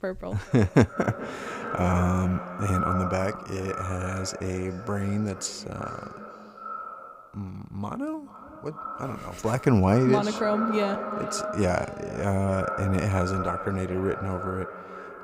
um, and on the back it has a brain that's uh, mono what I don't know, black and white monochrome, it's, yeah. It's yeah, uh, and it has indoctrinated written over it,